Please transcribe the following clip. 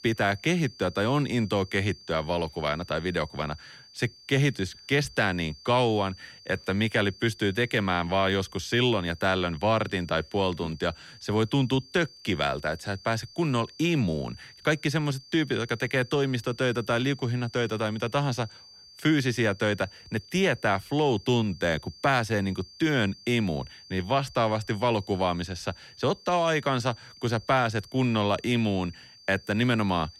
pitää kehittyä tai on intoa kehittyä valokuvana tai videokuvana. Se kehitys kestää niin kauan, että mikäli pystyy tekemään vaan joskus silloin ja tällöin vartin tai puoli tuntia, se voi tuntua tökkivältä, että sä et pääse kunnolla imuun. Kaikki semmoiset tyypit, jotka tekee toimistotöitä tai töitä tai mitä tahansa, fyysisiä töitä, ne tietää flow-tunteen, kun pääsee niin kuin työn imuun, niin vastaavasti valokuvaamisessa. Se ottaa aikansa, kun sä pääset kunnolla imuun, että nimenomaan,